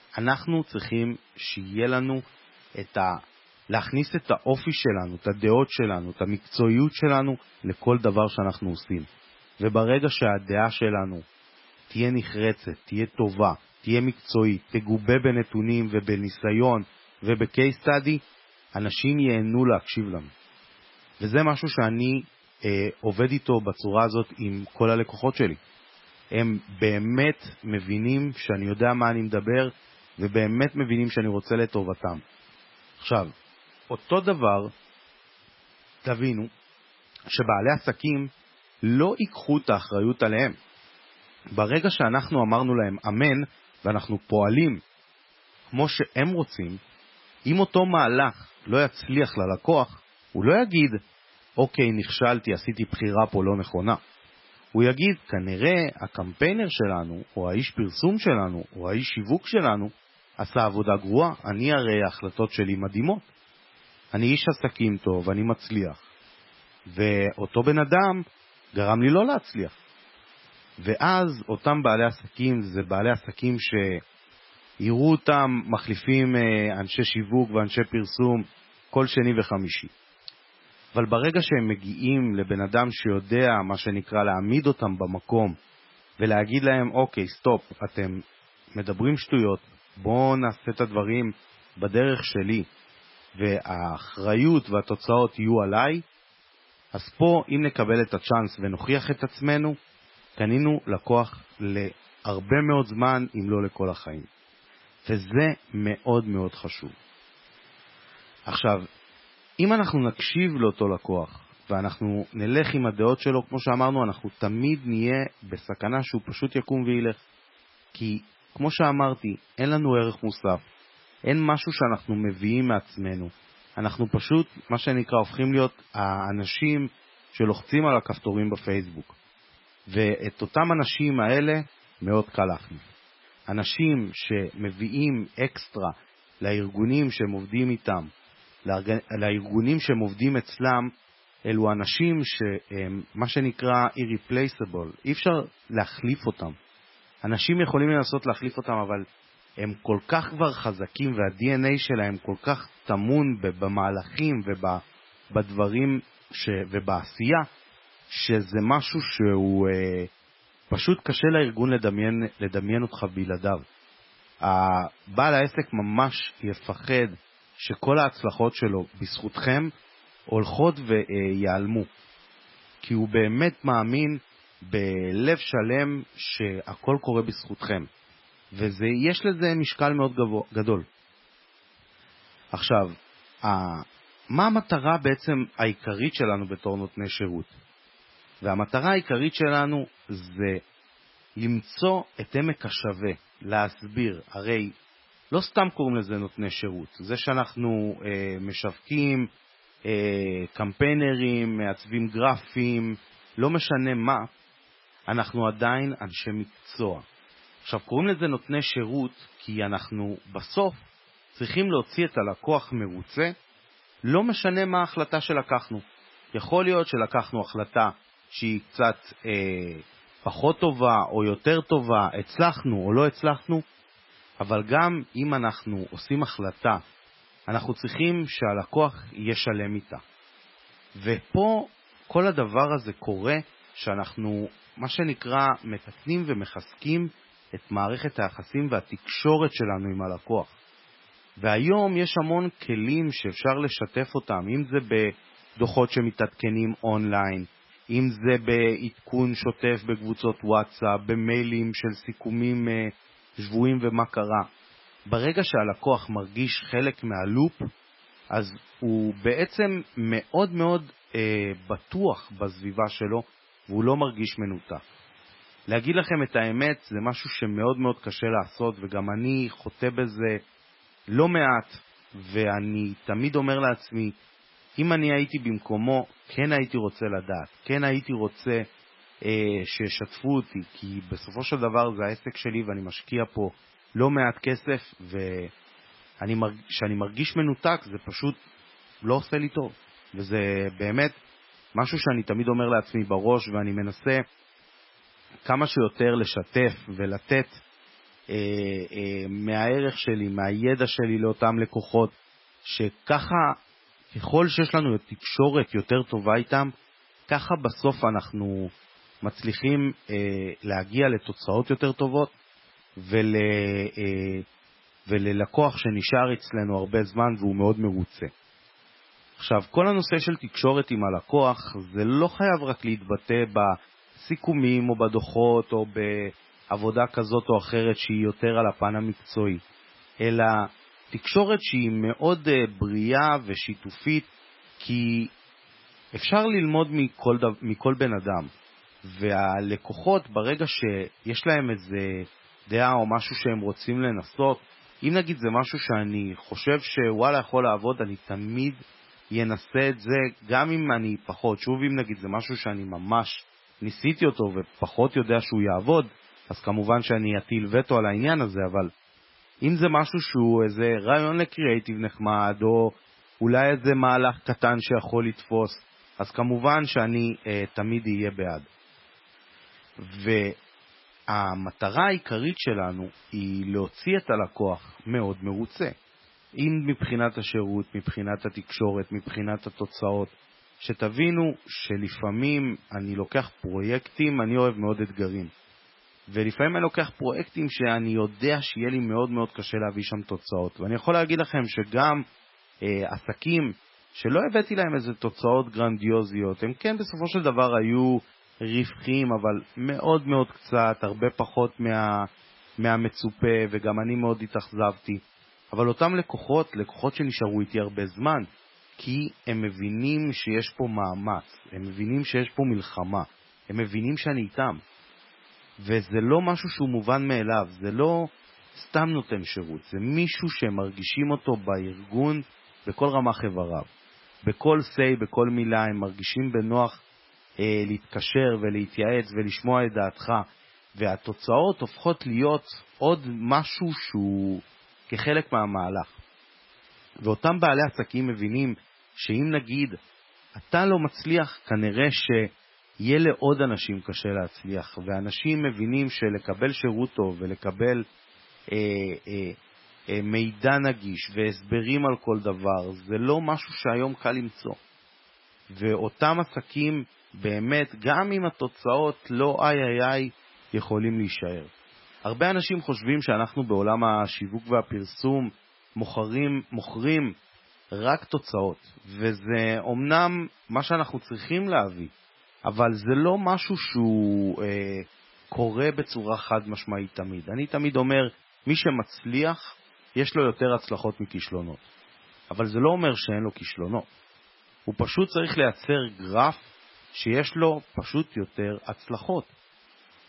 אנחנו צריכים שיהיה לנו את ה... להכניס את האופי שלנו, את הדעות שלנו, את המקצועיות שלנו, לכל דבר שאנחנו עושים. וברגע שהדעה שלנו תהיה נחרצת, תהיה טובה, תהיה מקצועית, תגובה בנתונים ובניסיון ובקייס סטאדי, אנשים ייהנו להקשיב לנו. וזה משהו שאני אה, עובד איתו בצורה הזאת עם כל הלקוחות שלי. הם באמת מבינים שאני יודע מה אני מדבר ובאמת מבינים שאני רוצה לטובתם. עכשיו, אותו דבר, תבינו, שבעלי עסקים לא ייקחו את האחריות עליהם. ברגע שאנחנו אמרנו להם אמן ואנחנו פועלים כמו שהם רוצים, אם אותו מהלך לא יצליח ללקוח, הוא לא יגיד, אוקיי, נכשלתי, עשיתי בחירה פה לא נכונה. הוא יגיד, כנראה הקמפיינר שלנו, או האיש פרסום שלנו, או האיש שיווק שלנו, עשה עבודה גרועה, אני הרי, ההחלטות שלי מדהימות. אני איש עסקים טוב, אני מצליח. ואותו בן אדם גרם לי לא להצליח. ואז, אותם בעלי עסקים, זה בעלי עסקים שיראו אותם מחליפים אנשי שיווק ואנשי פרסום כל שני וחמישי. אבל ברגע שהם מגיעים לבן אדם שיודע מה שנקרא להעמיד אותם במקום ולהגיד להם אוקיי סטופ okay, אתם מדברים שטויות בואו נעשה את הדברים בדרך שלי והאחריות והתוצאות יהיו עליי אז פה אם נקבל את הצ'אנס ונוכיח את עצמנו קנינו לקוח להרבה מאוד זמן אם לא לכל החיים וזה מאוד מאוד חשוב. עכשיו אם אנחנו נקשיב לאותו לקוח ואנחנו נלך עם הדעות שלו, כמו שאמרנו, אנחנו תמיד נהיה בסכנה שהוא פשוט יקום וילך. כי כמו שאמרתי, אין לנו ערך מוסף, אין משהו שאנחנו מביאים מעצמנו. אנחנו פשוט, מה שנקרא, הופכים להיות האנשים שלוחצים על הכפתורים בפייסבוק. ואת אותם אנשים האלה, מאוד קל להחליף. אנשים שמביאים אקסטרה לארגונים שהם עובדים איתם. לארג... לארגונים שהם עובדים אצלם, אלו אנשים שהם מה שנקרא irreplaceable, אי אפשר להחליף אותם. אנשים יכולים לנסות להחליף אותם אבל הם כל כך כבר חזקים והDNA שלהם כל כך טמון במהלכים ובדברים ש.. ובעשייה, שזה משהו שהוא פשוט קשה לארגון לדמיין, לדמיין אותך בלעדיו. הבעל העסק ממש יפחד. שכל ההצלחות שלו בזכותכם הולכות ויעלמו. כי הוא באמת מאמין בלב שלם שהכל קורה בזכותכם. וזה, יש לזה משקל מאוד גבו, גדול. עכשיו, מה המטרה בעצם העיקרית שלנו בתור נותני שירות? והמטרה העיקרית שלנו זה למצוא את עמק השווה, להסביר, הרי... לא סתם קוראים לזה נותני שירות, זה שאנחנו אה, משווקים, אה, קמפיינרים, מעצבים גרפים, לא משנה מה, אנחנו עדיין אנשי מקצוע. עכשיו קוראים לזה נותני שירות כי אנחנו בסוף צריכים להוציא את הלקוח מרוצה, לא משנה מה ההחלטה שלקחנו, יכול להיות שלקחנו החלטה שהיא קצת אה, פחות טובה או יותר טובה, הצלחנו או לא הצלחנו, אבל גם אם אנחנו עושים החלטה, אנחנו צריכים שהלקוח ישלם איתה. ופה כל הדבר הזה קורה, שאנחנו, מה שנקרא, מתקנים ומחזקים את מערכת היחסים והתקשורת שלנו עם הלקוח. והיום יש המון כלים שאפשר לשתף אותם, אם זה בדוחות שמתעדכנים אונליין, אם זה בעדכון שוטף בקבוצות וואטסאפ, במיילים של סיכומים... שבויים ומה קרה, ברגע שהלקוח מרגיש חלק מהלופ, אז הוא בעצם מאוד מאוד אה, בטוח בסביבה שלו, והוא לא מרגיש מנותק. להגיד לכם את האמת, זה משהו שמאוד מאוד קשה לעשות, וגם אני חוטא בזה לא מעט, ואני תמיד אומר לעצמי, אם אני הייתי במקומו, כן הייתי רוצה לדעת, כן הייתי רוצה... שישתפו אותי, כי בסופו של דבר זה העסק שלי ואני משקיע פה לא מעט כסף וכשאני מרגיש, מרגיש מנותק זה פשוט לא עושה לי טוב. וזה באמת משהו שאני תמיד אומר לעצמי בראש ואני מנסה כמה שיותר לשתף ולתת מהערך שלי, מהידע שלי לאותם לקוחות, שככה ככל שיש לנו תקשורת יותר טובה איתם, ככה בסוף אנחנו מצליחים אה, להגיע לתוצאות יותר טובות ולא, אה, וללקוח שנשאר אצלנו הרבה זמן והוא מאוד מרוצה. עכשיו, כל הנושא של תקשורת עם הלקוח, זה לא חייב רק להתבטא בסיכומים או בדוחות או בעבודה כזאת או אחרת שהיא יותר על הפן המקצועי, אלא תקשורת שהיא מאוד בריאה ושיתופית, כי אפשר ללמוד מכל, מכל בן אדם. והלקוחות ברגע שיש להם איזה דעה או משהו שהם רוצים לנסות, אם נגיד זה משהו שאני חושב שוואלה יכול לעבוד, אני תמיד ינסה את זה גם אם אני פחות, שוב אם נגיד זה משהו שאני ממש ניסיתי אותו ופחות יודע שהוא יעבוד, אז כמובן שאני אטיל וטו על העניין הזה, אבל אם זה משהו שהוא איזה רעיון לקריאייטיב נחמד, או אולי איזה מהלך קטן שיכול לתפוס, אז כמובן שאני אה, תמיד אהיה בעד. והמטרה העיקרית שלנו היא להוציא את הלקוח מאוד מרוצה. אם מבחינת השירות, מבחינת התקשורת, מבחינת התוצאות, שתבינו שלפעמים אני לוקח פרויקטים, אני אוהב מאוד אתגרים. ולפעמים אני לוקח פרויקטים שאני יודע שיהיה לי מאוד מאוד קשה להביא שם תוצאות. ואני יכול להגיד לכם שגם אה, עסקים שלא הבאתי להם איזה תוצאות גרנדיוזיות, הם כן בסופו של דבר היו... רווחים, אבל מאוד מאוד קצת, הרבה פחות מהמצופה, מה וגם אני מאוד התאכזבתי. אבל אותם לקוחות, לקוחות שנשארו איתי הרבה זמן, כי הם מבינים שיש פה מאמץ, הם מבינים שיש פה מלחמה, הם מבינים שאני איתם. וזה לא משהו שהוא מובן מאליו, זה לא סתם נותן שירות, זה מישהו שהם מרגישים אותו בארגון, בכל רמ"ח איבריו. בכל say, בכל מילה, הם מרגישים בנוח. להתקשר ולהתייעץ ולשמוע את דעתך, והתוצאות הופכות להיות עוד משהו שהוא כחלק מהמהלך. ואותם בעלי עסקים מבינים שאם נגיד, אתה לא מצליח, כנראה שיהיה לעוד אנשים קשה להצליח, ואנשים מבינים שלקבל שירות טוב ולקבל אה, אה, אה, מידע נגיש והסברים על כל דבר, זה לא משהו שהיום קל למצוא. ואותם עסקים, באמת, גם אם התוצאות לא איי איי איי יכולים להישאר. הרבה אנשים חושבים שאנחנו בעולם השיווק והפרסום מוכרים, מוכרים רק תוצאות, וזה אומנם מה שאנחנו צריכים להביא, אבל זה לא משהו שהוא אה, קורה בצורה חד משמעית תמיד. אני תמיד אומר, מי שמצליח, יש לו יותר הצלחות מכישלונות. אבל זה לא אומר שאין לו כישלונות, הוא פשוט צריך לייצר גרף שיש לו פשוט יותר הצלחות.